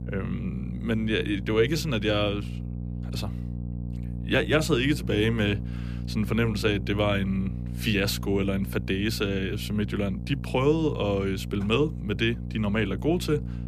Øh, men jeg, det var ikke sådan, at jeg... Altså, jeg, jeg sad ikke tilbage med sådan en fornemmelse af, at det var en fiasko eller en fadese af FC Midtjylland. De prøvede at spille med med det, de normalt er gode til,